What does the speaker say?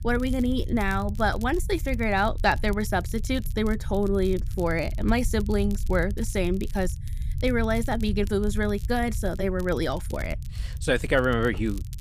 what are we going to eat now but once they figured out that there were substitutes they were totally for it and my siblings were the same because they realized that vegan food was really good so they were really all for it so i think i remember you